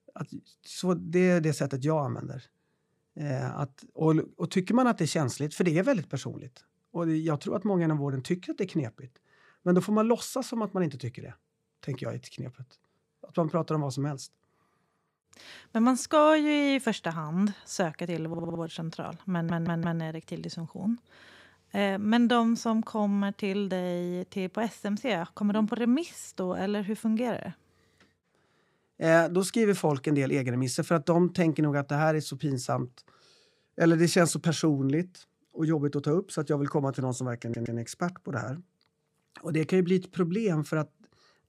Att, så det är det sättet jag använder. Eh, att, och, och tycker man att det är känsligt, för det är väldigt personligt och jag tror att många inom vården tycker att det är knepigt men då får man låtsas som att man inte tycker det, tänker jag är knepigt. Att man pratar om vad som helst. Men Man ska ju i första hand söka till vårdcentral med en erektil dysfunktion. Men de som kommer till dig på SMC, kommer de på remiss då? eller hur fungerar det? Då skriver folk en del egenremisser, för att de tänker nog att det här är så pinsamt. Eller det känns så personligt och jobbigt att ta upp så att jag vill komma till någon som verkligen är expert. på Det här. Och det kan ju bli ett problem, för att